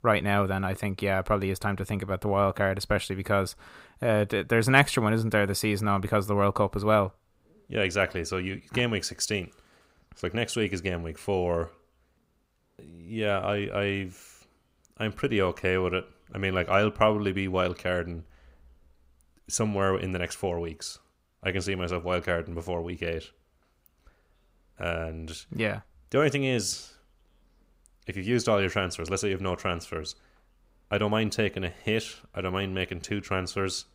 right now, then I think yeah, probably it's time to think about the wild card, especially because uh, th- there's an extra one, isn't there, this season on because of the World Cup as well. Yeah, exactly. So you game week sixteen. It's like next week is game week four. Yeah, I I've I'm pretty okay with it. I mean, like I'll probably be wild carding somewhere in the next four weeks. I can see myself wildcarding before week eight, and yeah, the only thing is, if you've used all your transfers, let's say you've no transfers, I don't mind taking a hit. I don't mind making two transfers